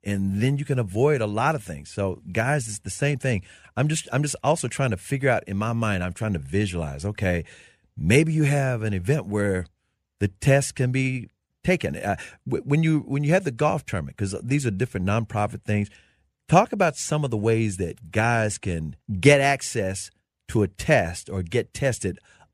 and then you can avoid a lot of things. So, guys, it's the same thing. I'm just. I'm just also trying to figure out in my mind. I'm trying to visualize. Okay, maybe you have an event where the test can be taken uh, when you when you have the golf tournament because these are different nonprofit things. Talk about some of the ways that guys can get access to a test or get tested,